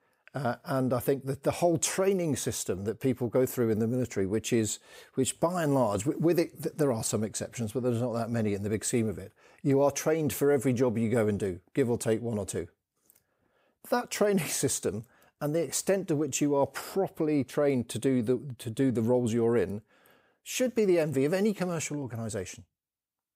uh, and I think that the whole training system that people go through in the military, which is which by and large, with it there are some exceptions, but there's not that many in the big scheme of it. You are trained for every job you go and do, give or take one or two. That training system, and the extent to which you are properly trained to do the, to do the roles you're in, should be the envy of any commercial organization.